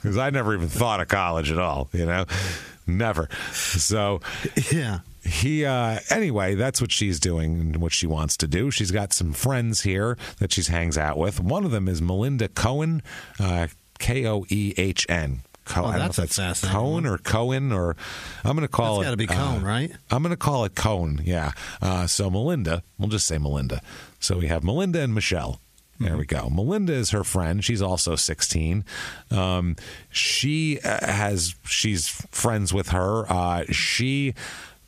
I never even thought of college at all. You know, never. So, yeah. He, uh, anyway, that's what she's doing and what she wants to do. She's got some friends here that she hangs out with. One of them is Melinda Cohen, K O E H N. Cohen. That's, know if that's fascinating. Cohen or Cohen or I'm going to call that's it be Cohen, uh, right? I'm going to call it Cohen. Yeah. Uh, so, Melinda, we'll just say Melinda. So, we have Melinda and Michelle. There mm-hmm. we go. Melinda is her friend. She's also 16. Um, she has, she's friends with her uh she